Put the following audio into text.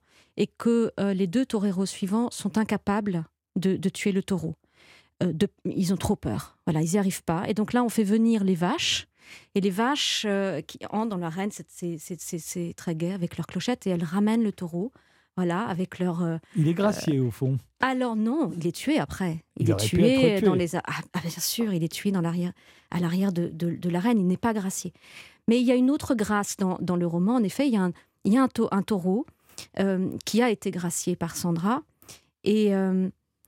et que euh, les deux toreros suivants sont incapables de, de tuer le taureau. Euh, de... Ils ont trop peur. voilà, Ils n'y arrivent pas. Et donc là, on fait venir les vaches. Et les vaches euh, qui entrent dans l'arène, c'est, c'est, c'est, c'est très gai avec leur clochette et elles ramènent le taureau. Voilà, avec leur... Euh, il est gracié euh... au fond. Alors non, il est tué après. Il, il est tué, tué, dans tué dans les... A... Ah, bien sûr, il est tué dans l'arrière, à l'arrière de, de, de la reine Il n'est pas gracié. Mais il y a une autre grâce dans, dans le roman. En effet, il y a un, il y a un, ta- un taureau euh, qui a été gracié par Sandra. Et... Euh,